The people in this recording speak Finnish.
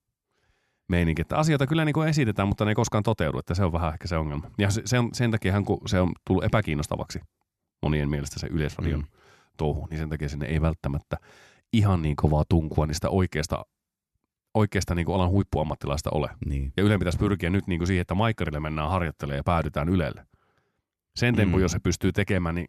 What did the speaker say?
meininki. että asioita kyllä niinku esitetään, mutta ne ei koskaan toteudu, että se on vähän ehkä se ongelma. Ja se, se on sen, takia, se on tullut epäkiinnostavaksi, Monien mielestä se Yleisradion mm. touhu, niin sen takia sinne ei välttämättä ihan niin kovaa tunkua niistä oikeista niin alan huippuammattilaista ole. Niin. Ja Yle pitäisi pyrkiä nyt niin kuin siihen, että maikkarille mennään harjoittelemaan ja päädytään Ylelle. Sen mm. temppu, jos se pystyy tekemään, niin